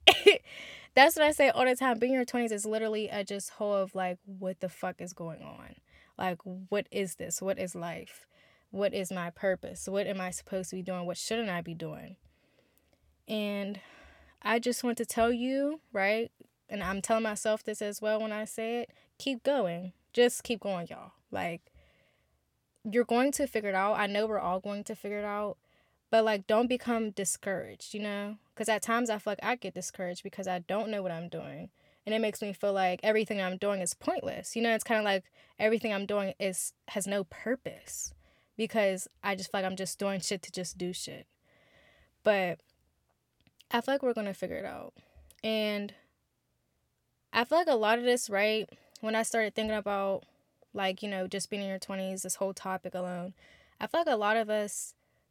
That's what I say all the time. Being in your 20s is literally a just whole of like, what the fuck is going on? Like, what is this? What is life? What is my purpose? What am I supposed to be doing? What shouldn't I be doing? And I just want to tell you, right? And I'm telling myself this as well when I say it, keep going. Just keep going, y'all. Like, you're going to figure it out. I know we're all going to figure it out but like don't become discouraged you know because at times i feel like i get discouraged because i don't know what i'm doing and it makes me feel like everything i'm doing is pointless you know it's kind of like everything i'm doing is has no purpose because i just feel like i'm just doing shit to just do shit but i feel like we're gonna figure it out and i feel like a lot of this right when i started thinking about like you know just being in your 20s this whole topic alone i feel like a lot of us